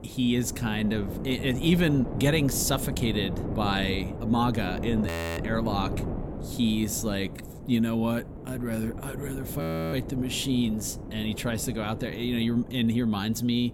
he is kind of even getting suffocated by Amaga in the airlock. He's like, you know what? I'd rather, I'd rather fight the machines. And he tries to go out there. You know, you and he reminds me